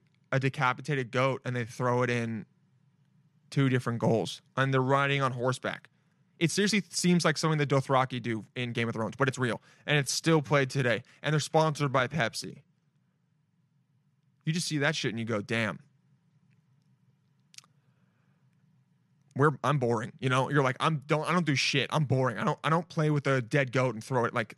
a decapitated goat and they throw it in two different goals. And they're riding on horseback. It seriously seems like something that Dothraki do in Game of Thrones, but it's real. And it's still played today. And they're sponsored by Pepsi. You just see that shit and you go, damn. we're, I'm boring, you know, you're like, I'm don't, I don't do shit, I'm boring, I don't, I don't play with a dead goat and throw it, like,